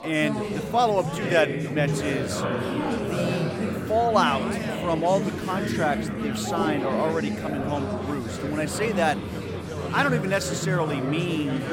And the follow up to that, Mets, is the fallout from all the contracts that they've signed are already coming home to roost. And when I say that, I don't even necessarily mean